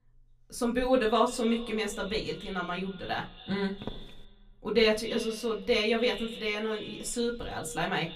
som borde vara så mycket mer stabilt innan man gjorde det. Mm. Och det alltså, så det, jag vet inte, det är någon superrädsla i mig.